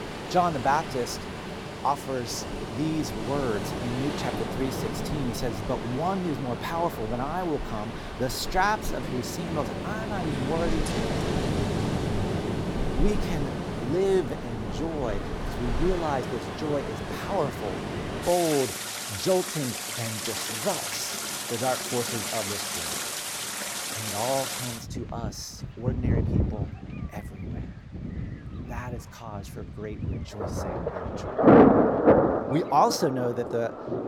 John the Baptist offers these words in Luke chapter 3 16. He says, But one who's more powerful than I will come, the straps of whose sandals I'm not even worthy to untie. We can live in joy because we realize this joy is powerful, bold, jolting, and disrupts the dark forces of this world. And it all comes to us, ordinary people, everywhere. That is cause for great rejoicing and joy. We also know that the,